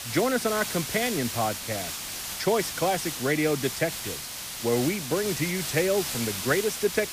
join us on our companion podcast, Choice Classic Radio Detectives, where we bring to you tales from the greatest